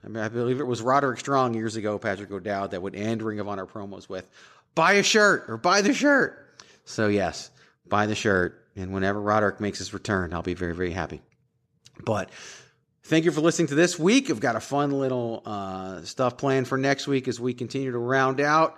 I, mean, I believe it was Roderick Strong years ago, Patrick O'Dowd, that would end Ring of Honor promos with buy a shirt or buy the shirt. So, yes. Buy the shirt. And whenever Roderick makes his return, I'll be very, very happy. But thank you for listening to this week. I've got a fun little uh, stuff planned for next week as we continue to round out